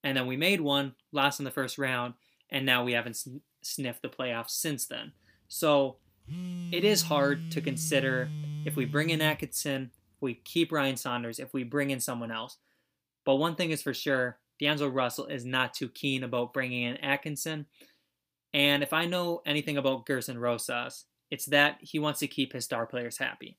And then we made one last in the first round, and now we haven't sn- sniffed the playoffs since then. So it is hard to consider if we bring in Atkinson, if we keep Ryan Saunders, if we bring in someone else. But one thing is for sure: D'Angelo Russell is not too keen about bringing in Atkinson. And if I know anything about Gerson Rosas, it's that he wants to keep his star players happy.